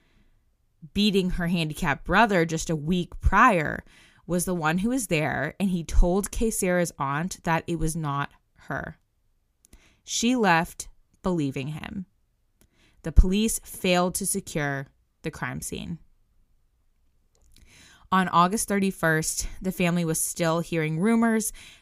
beating her handicapped brother just a week prior was the one who was there, and he told Kaysera's aunt that it was not her. She left believing him. The police failed to secure the crime scene. On August 31st, the family was still hearing rumors